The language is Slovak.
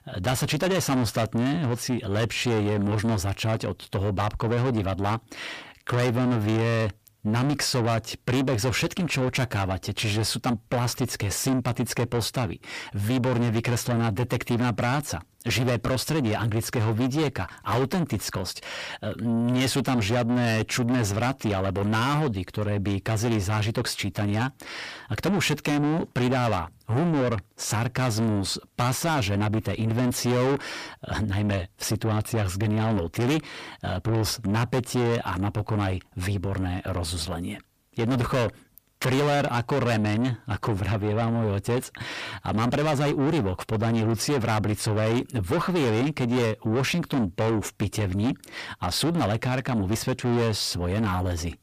Dá sa čítať aj samostatne, hoci lepšie je možno začať od toho bábkového divadla. Craven vie namixovať príbeh so všetkým, čo očakávate, čiže sú tam plastické, sympatické postavy. Výborne vykreslená detektívna práca živé prostredie anglického vidieka, autentickosť. Nie sú tam žiadne čudné zvraty alebo náhody, ktoré by kazili zážitok z čítania. A k tomu všetkému pridáva humor, sarkazmus, pasáže nabité invenciou, najmä v situáciách s geniálnou tily, plus napätie a napokon aj výborné rozuzlenie. Jednoducho, Thriller ako remeň, ako vravie vám môj otec. A mám pre vás aj úryvok v podaní Lucie Vráblicovej vo chvíli, keď je Washington Bow v Pitevni a súdna lekárka mu vysvetľuje svoje nálezy.